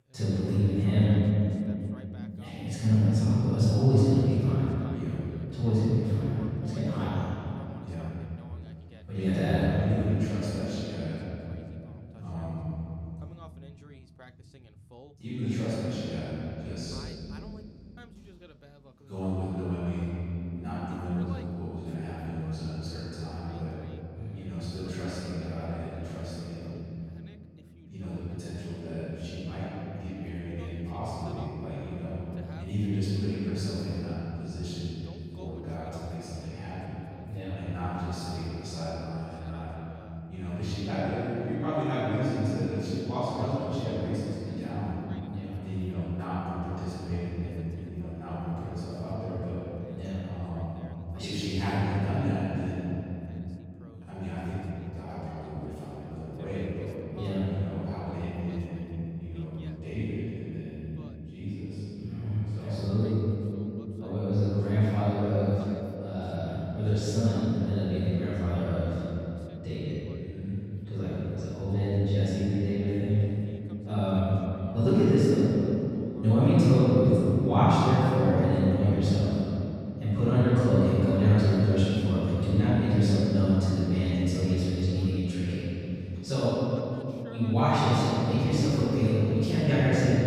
to believe in Him, it's gonna, it's, all go, it's always gonna be fine. Yeah, it's always gonna be fine. It's getting hot now yeah but I mean you had to add. I mean even the trust that she had um even the trust that she had, just mm-hmm. going with noemi, not knowing what was, what was gonna happen it was an uncertain time, but mm-hmm. you know still trusting in God and, and trusting in you know the potential that she might get married again, possibly like you know, and even just putting herself in that position for God to make something happen yeah. and not just sitting on the sideline and not you know because she had every he probably had reason to she lost her husband she had reason to be down yeah and you know not want to participate and and you know not want to put herself out there but yeah um but if she, she hadn't yeah. have done that then i mean i think god probably would have found another way but yeah you know how it ended in you know david and then jesus you mm-hmm. know so absolutely oh but it was the grandfather of. Uh, or their son ended up being the grandfather of David. Because, mm-hmm. like, was it Obed and Jesse, then David, I think? Um, but look at this, though. Noemi told Ruth, Wash therefore and anoint yourself and put on your cloak and go down to the threshing floor, but do not make yourself known to the man until he has finished eating and drinking. So you wash yourself, make yourself available. You can't be out here saying,